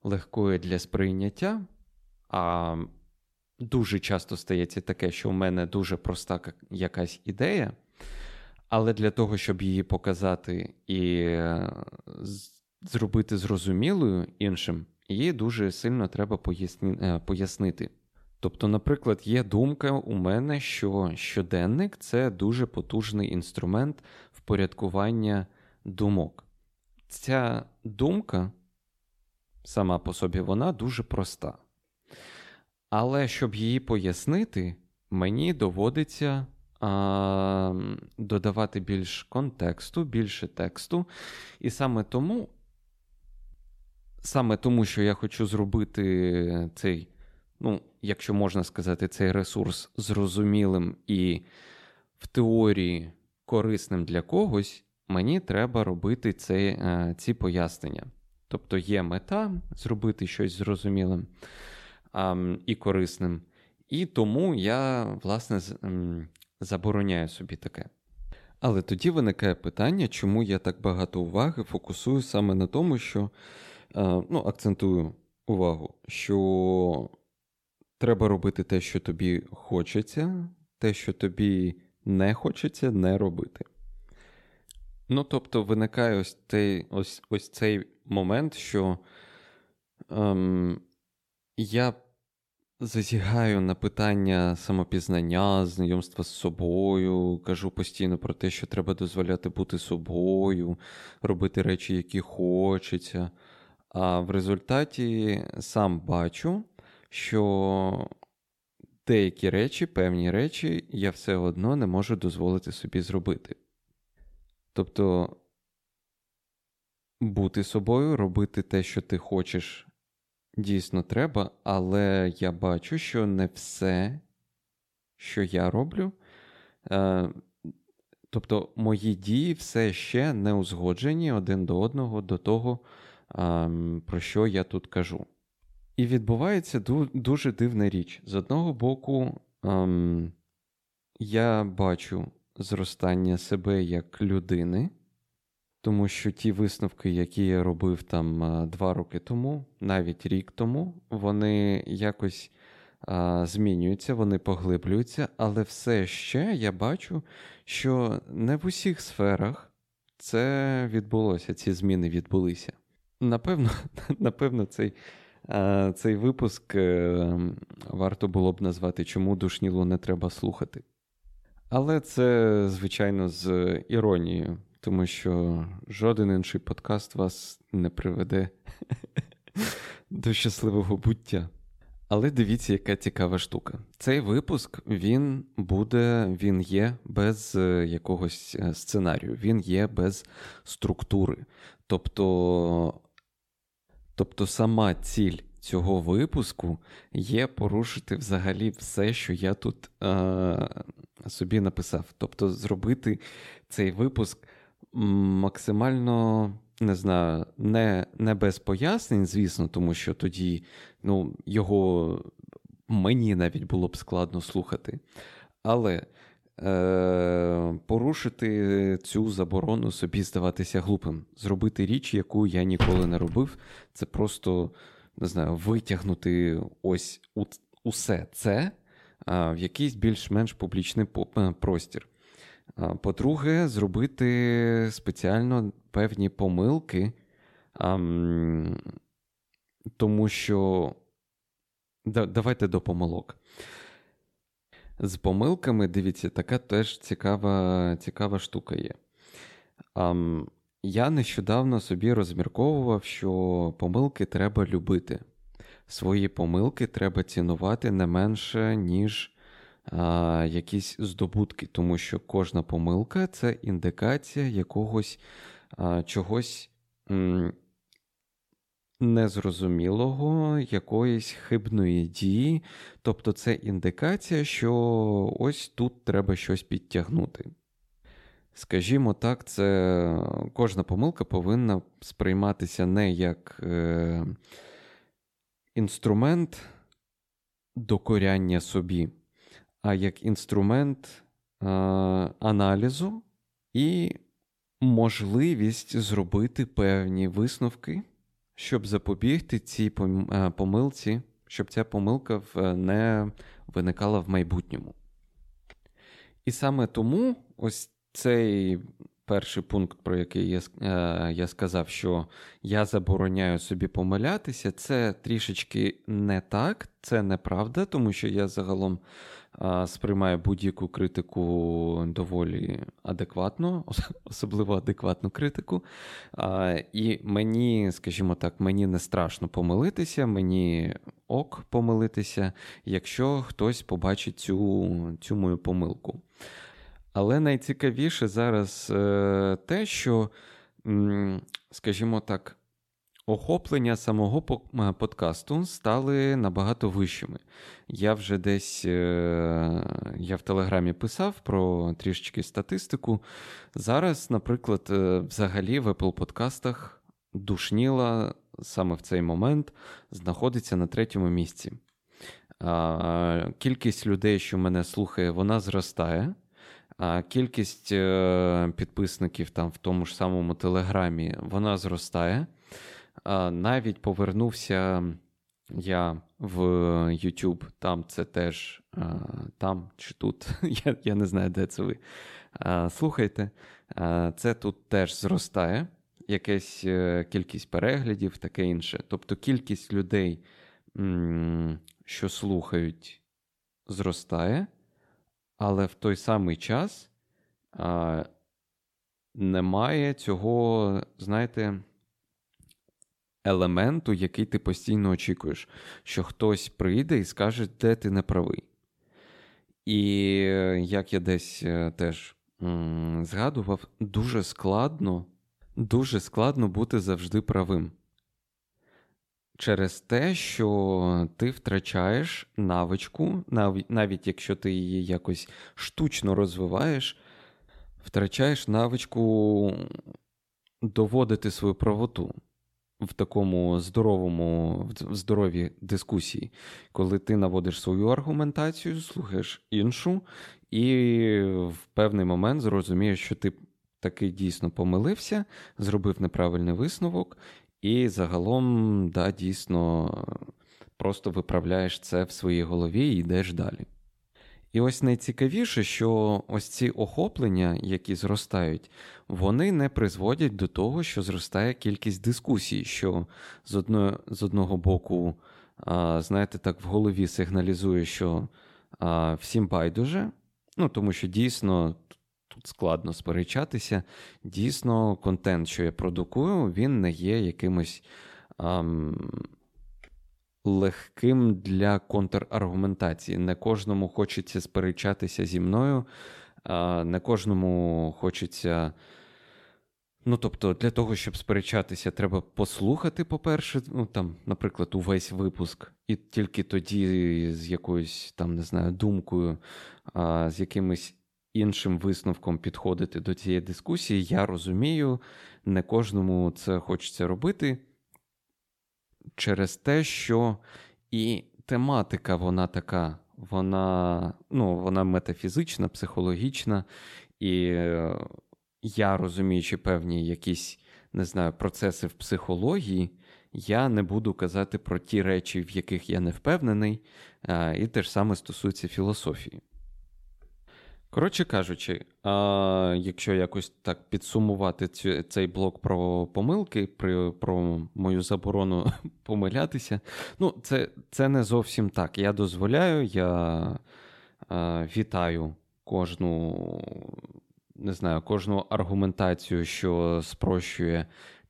Легкої для сприйняття, а дуже часто стається таке, що у мене дуже проста якась ідея. Але для того, щоб її показати і зробити зрозумілою іншим, її дуже сильно треба пояснити. Тобто, наприклад, є думка у мене, що щоденник це дуже потужний інструмент впорядкування думок. Ця думка. Сама по собі вона дуже проста. Але щоб її пояснити, мені доводиться а, додавати більш контексту, більше тексту. І саме тому, саме тому, що я хочу зробити цей, ну, якщо можна сказати, цей ресурс зрозумілим і в теорії корисним для когось, мені треба робити цей, а, ці пояснення. Тобто, є мета зробити щось зрозумілим і корисним, і тому я, власне, забороняю собі таке. Але тоді виникає питання, чому я так багато уваги фокусую саме на тому, що ну, акцентую увагу, що треба робити те, що тобі хочеться, те, що тобі не хочеться, не робити. Ну тобто, виникає ось, ось, ось цей. Момент, що ем, я зазігаю на питання самопізнання, знайомства з собою. Кажу постійно про те, що треба дозволяти бути собою, робити речі, які хочеться. А в результаті сам бачу, що деякі речі, певні речі я все одно не можу дозволити собі зробити. Тобто. Бути собою, робити те, що ти хочеш, дійсно треба, але я бачу, що не все, що я роблю, тобто мої дії все ще не узгоджені один до одного до того, про що я тут кажу. І відбувається дуже дивна річ: з одного боку, я бачу зростання себе як людини. Тому що ті висновки, які я робив там два роки тому, навіть рік тому, вони якось змінюються, вони поглиблюються, але все ще я бачу, що не в усіх сферах це відбулося, ці зміни відбулися. Напевно, напевно, цей, цей випуск варто було б назвати, чому душніло не треба слухати. Але це, звичайно, з іронією. Тому що жоден інший подкаст вас не приведе до щасливого буття. Але дивіться, яка цікава штука. Цей випуск він буде, він буде, є без якогось сценарію, він є без структури. Тобто, тобто, сама ціль цього випуску є порушити взагалі все, що я тут е-е, собі написав. Тобто, зробити цей випуск. Максимально не знаю, не, не без пояснень, звісно, тому що тоді, ну, його мені навіть було б складно слухати, але е- порушити цю заборону собі здаватися глупим, зробити річ, яку я ніколи не робив, це просто не знаю, витягнути ось у- усе це е- в якийсь більш-менш публічний по- простір. По-друге, зробити спеціально певні помилки, тому що давайте до помилок. З помилками, дивіться, така теж цікава, цікава штука є. Я нещодавно собі розмірковував, що помилки треба любити. Свої помилки треба цінувати не менше, ніж. Якісь здобутки, тому що кожна помилка це індикація якогось чогось незрозумілого, якоїсь хибної дії. Тобто це індикація, що ось тут треба щось підтягнути. Скажімо так, це кожна помилка повинна сприйматися не як інструмент докоряння собі. А як інструмент аналізу і можливість зробити певні висновки, щоб запобігти цій помилці, щоб ця помилка не виникала в майбутньому. І саме тому ось цей. Перший пункт, про який я, я сказав, що я забороняю собі помилятися, це трішечки не так, це неправда, тому що я загалом сприймаю будь-яку критику доволі адекватно, особливо адекватну критику. І мені, скажімо так, мені не страшно помилитися, мені ок, помилитися, якщо хтось побачить цю, цю мою помилку. Але найцікавіше зараз те, що, скажімо так, охоплення самого подкасту стали набагато вищими. Я вже десь я в телеграмі писав про трішечки статистику. Зараз, наприклад, взагалі в Apple подкастах душніла саме в цей момент, знаходиться на третьому місці. Кількість людей, що мене слухає, вона зростає. Кількість підписників там в тому ж самому Телеграмі, вона зростає. Навіть повернувся я в YouTube, там це теж там чи тут. Я не знаю, де це ви. Слухайте. Це тут теж зростає, якась кількість переглядів, таке інше. Тобто кількість людей, що слухають, зростає. Але в той самий час а, немає цього, знаєте, елементу, який ти постійно очікуєш, що хтось прийде і скаже, де ти не правий. І, як я десь теж згадував, дуже складно, дуже складно бути завжди правим. Через те, що ти втрачаєш навичку, навіть, навіть якщо ти її якось штучно розвиваєш, втрачаєш навичку доводити свою правоту в такому здоровому, в здоровій дискусії, коли ти наводиш свою аргументацію, слухаєш іншу, і в певний момент зрозумієш, що ти таки дійсно помилився, зробив неправильний висновок. І загалом, да, дійсно, просто виправляєш це в своїй голові і йдеш далі. І ось найцікавіше, що ось ці охоплення, які зростають, вони не призводять до того, що зростає кількість дискусій, що з, одно, з одного боку, знаєте, так в голові сигналізує, що всім байдуже. Ну, тому що дійсно. Тут складно сперечатися, дійсно, контент, що я продукую, він не є якимось ам, легким для контраргументації. Не кожному хочеться сперечатися зі мною, а не кожному хочеться. Ну, тобто, для того, щоб сперечатися, треба послухати, по-перше, ну, там, наприклад, увесь випуск, і тільки тоді, з якоюсь там, не знаю, думкою, а, з якимись Іншим висновком підходити до цієї дискусії, я розумію, не кожному це хочеться робити, через те, що і тематика вона така, вона, ну, вона метафізична, психологічна, і я розуміючи певні якісь, не знаю, процеси в психології, я не буду казати про ті речі, в яких я не впевнений, і те ж саме стосується філософії. Коротше кажучи, якщо якось так підсумувати цей блок про помилки про мою заборону помилятися, ну це, це не зовсім так. Я дозволяю, я вітаю кожну не знаю, кожну аргументацію, що спрощує,